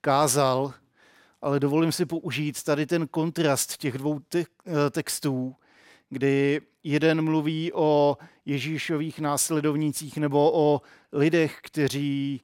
kázal, ale dovolím si použít tady ten kontrast těch dvou te- textů, kdy jeden mluví o ježíšových následovnících nebo o lidech, kteří